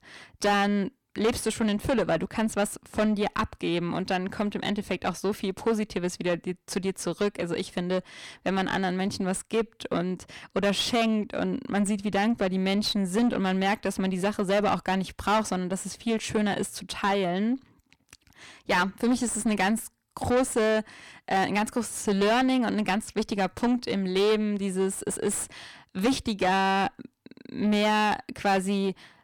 dann. Lebst du schon in Fülle, weil du kannst was von dir abgeben und dann kommt im Endeffekt auch so viel Positives wieder die, zu dir zurück. Also ich finde, wenn man anderen Menschen was gibt und oder schenkt und man sieht, wie dankbar die Menschen sind und man merkt, dass man die Sache selber auch gar nicht braucht, sondern dass es viel schöner ist zu teilen. Ja, für mich ist es eine ganz große, äh, ein ganz großes Learning und ein ganz wichtiger Punkt im Leben. Dieses, es ist wichtiger, mehr quasi